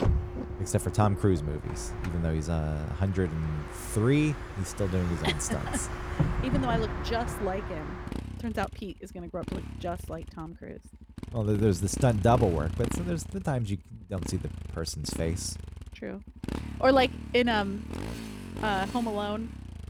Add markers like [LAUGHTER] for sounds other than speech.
except for Tom Cruise movies. Even though he's a uh, hundred and three, he's still doing his own stunts. [LAUGHS] Even though I look just like him. Turns out Pete is going to grow up to look just like Tom Cruise. Well, there's the stunt double work, but so there's the times you don't see the person's face. True, or like in um, uh, Home Alone,